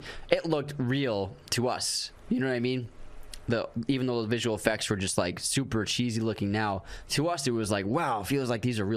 it looked real to us. You know what I mean? The even though the visual effects were just like super cheesy looking now, to us it was like, wow, it feels like these are